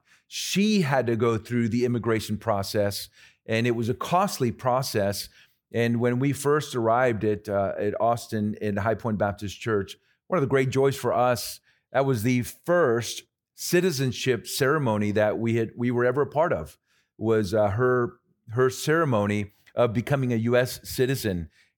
She had to go through the immigration process, and it was a costly process. And when we first arrived at, uh, at Austin in High Point Baptist Church, one of the great joys for us, that was the first citizenship ceremony that we had we were ever a part of was uh, her her ceremony of becoming a u.s citizen